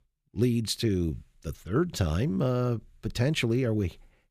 leads to the third time uh, potentially are we